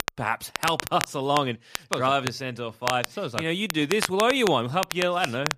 perhaps help us along and suppose drive like, to Centaur Five. So, like, you know, you'd do this. We'll owe you one. we'll Help you. I don't know.